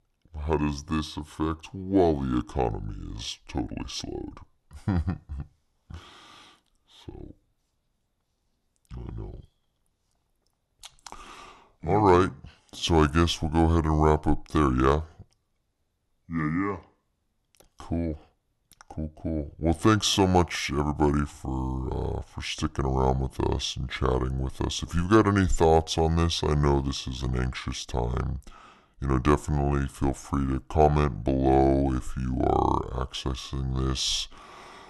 How does this affect while well, the economy is totally slowed? so I know. All mm-hmm. right, so I guess we'll go ahead and wrap up there, yeah. Yeah, yeah, cool. Cool, cool. Well, thanks so much, everybody, for uh, for sticking around with us and chatting with us. If you've got any thoughts on this, I know this is an anxious time. You know, definitely feel free to comment below if you are accessing this